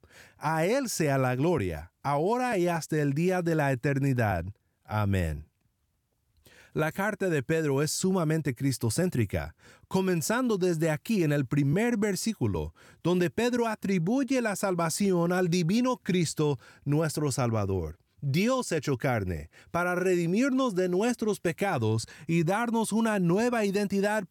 A Él sea la gloria, ahora y hasta el día de la eternidad. Amén. La carta de Pedro es sumamente cristocéntrica, comenzando desde aquí en el primer versículo, donde Pedro atribuye la salvación al divino Cristo, nuestro Salvador, Dios hecho carne, para redimirnos de nuestros pecados y darnos una nueva identidad